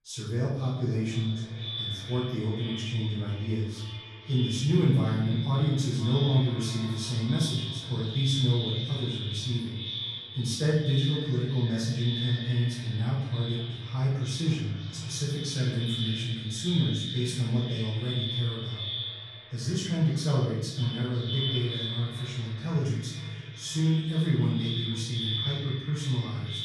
surveil populations, and thwart the open exchange of ideas. In this new environment, audiences no longer receive the same messages, or at least know what others are receiving. Instead, digital political messaging campaigns can now target with high precision a specific set of information consumers based on what they already care about. As this trend accelerates in an era of big data and artificial intelligence, soon everyone may be receiving hyper personalized